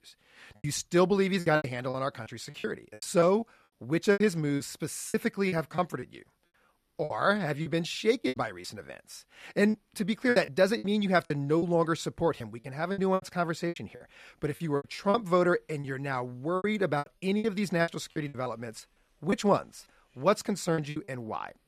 do you still believe he's got a handle on our country's security? If so, which of his moves specifically have comforted you? Or have you been shaken by recent events? And to be clear, that doesn't mean you have to no longer support him. We can have a nuanced conversation here. But if you were a Trump voter and you're now worried about any of these national security developments, which ones? What's concerned you and why?